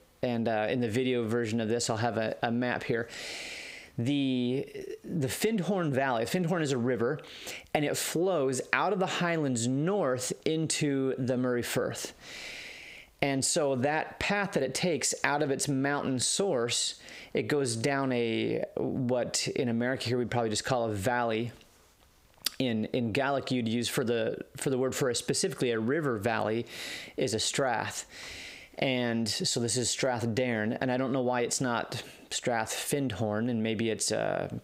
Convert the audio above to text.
and uh, in the video version of this, I'll have a, a map here. The, the Findhorn Valley. Findhorn is a river, and it flows out of the Highlands north into the Murray Firth. And so that path that it takes out of its mountain source. It goes down a what in America here we'd probably just call a valley. In in Gallic you'd use for the for the word for a specifically a river valley is a strath. And so this is strath darn. And I don't know why it's not strath findhorn, and maybe it's a